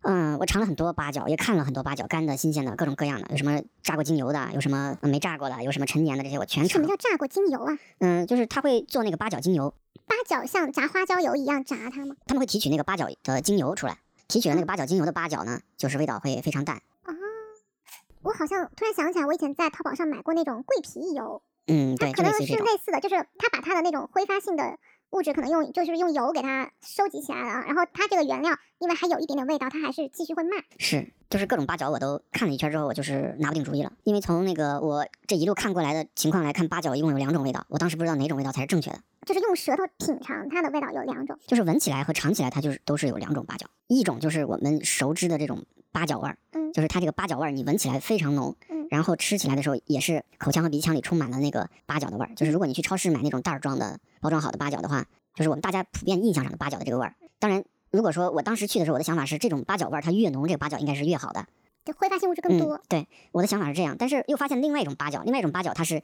嗯，我尝了很多八角，也看了很多八角，干的、新鲜的，各种各样的。有什么炸过精油的，有什么、嗯、没炸过的，有什么陈年的这些，我全尝。什么叫炸过精油啊？嗯，就是他会做那个八角精油。八角像炸花椒油一样炸它吗？他们会提取那个八角的精油出来，提取了那个八角精油的八角呢，就是味道会非常淡。哦。我好像突然想起来，我以前在淘宝上买过那种桂皮油，嗯，对，它可能是类似的就，就是它把它的那种挥发性的物质，可能用就是用油给它收集起来了啊。然后它这个原料，因为还有一点点味道，它还是继续会卖。是，就是各种八角，我都看了一圈之后，我就是拿不定主意了，因为从那个我。这一路看过来的情况来看，八角一共有两种味道。我当时不知道哪种味道才是正确的，就是用舌头品尝它的味道有两种，就是闻起来和尝起来，它就是都是有两种八角。一种就是我们熟知的这种八角味儿，嗯，就是它这个八角味儿，你闻起来非常浓，嗯，然后吃起来的时候也是口腔和鼻腔里充满了那个八角的味儿。就是如果你去超市买那种袋儿装的包装好的八角的话。就是我们大家普遍印象上的八角的这个味儿。当然，如果说我当时去的时候，我的想法是这种八角味儿它越浓，这个八角应该是越好的。对，挥发性物质更多。对，我的想法是这样。但是又发现另外一种八角，另外一种八角它是